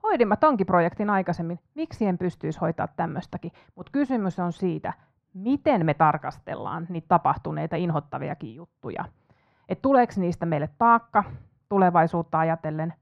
hoidin mä tonkin projektin aikaisemmin, miksi en pystyisi hoitaa tämmöistäkin. Mutta kysymys on siitä, miten me tarkastellaan niitä tapahtuneita inhottaviakin juttuja. Et tuleeko niistä meille taakka tulevaisuutta ajatellen